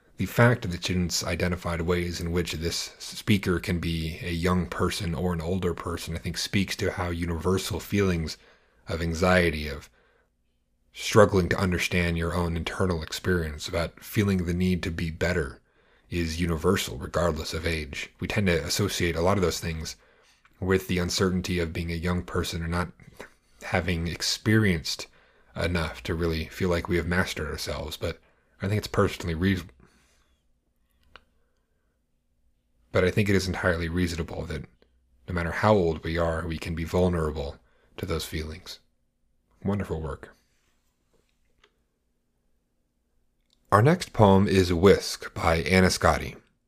The fact that the students identified ways in which this speaker can be a young person or an older person, I think speaks to how universal feelings of anxiety, of struggling to understand your own internal experience, about feeling the need to be better is universal regardless of age. We tend to associate a lot of those things. With the uncertainty of being a young person and not having experienced enough to really feel like we have mastered ourselves. But I think it's personally reasonable. But I think it is entirely reasonable that no matter how old we are, we can be vulnerable to those feelings. Wonderful work. Our next poem is Whisk by Anna Scotti.